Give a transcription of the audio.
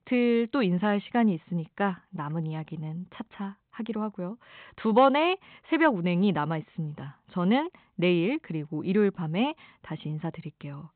또 인사할 시간이 있으니까 남은 이야기는 차차. 하기로 하고요. 두 번의 새벽 운행이 남아 있습니다. 저는 내일 그리고 일요일 밤에 다시 인사드릴게요.